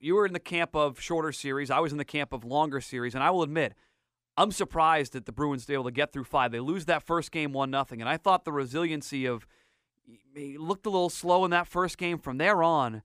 you were in the camp of shorter series. I was in the camp of longer series. And I will admit, I'm surprised that the Bruins are able to get through five. They lose that first game one nothing, and I thought the resiliency of he looked a little slow in that first game. From there on,